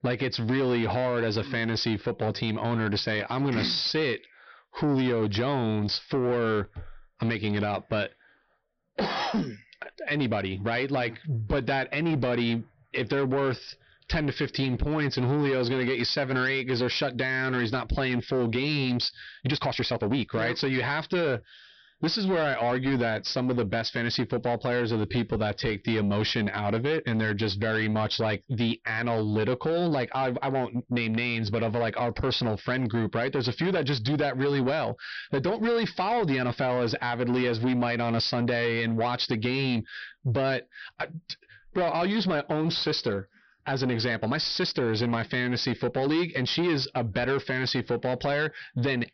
Like it's really hard as a fantasy football team owner to say, I'm gonna sit Julio Jones for I'm making it up, but anybody, right? Like, but that anybody, if they're worth 10 to 15 points, and Julio is going to get you seven or eight because they're shut down, or he's not playing full games. You just cost yourself a week, right? Yep. So, you have to. This is where I argue that some of the best fantasy football players are the people that take the emotion out of it, and they're just very much like the analytical. Like, I, I won't name names, but of like our personal friend group, right? There's a few that just do that really well that don't really follow the NFL as avidly as we might on a Sunday and watch the game. But, I, bro, I'll use my own sister as an example my sister is in my fantasy football league and she is a better fantasy football player than